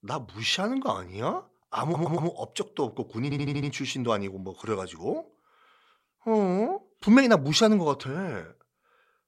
나 무시하는 거 아니야? 아무 업적도 없고 군인 출신도 아니고 뭐 그래가지고 어 분명히 나 무시하는 거 같아.